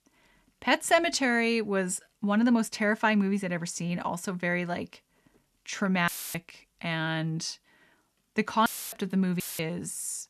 Pet Cemetery was one of the most terrifying movies I'd ever seen, also very, like, traumatic. And the concept of the movie is